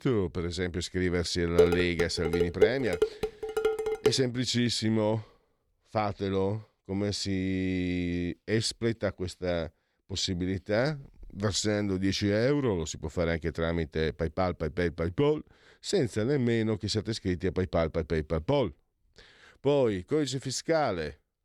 per esempio, iscriversi alla Lega Salvini Premier, è semplicissimo. Fatelo. Come si espleta questa possibilità? Versando 10 euro, lo si può fare anche tramite PayPal, PayPal, PayPal, Pol, senza nemmeno che siate iscritti a PayPal, PayPal. Pol. Poi, codice fiscale,